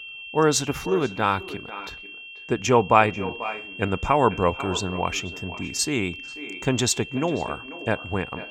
or is it a fluid document that Joe Biden and the power brokers in Washington, D.C. Can just ignore at whim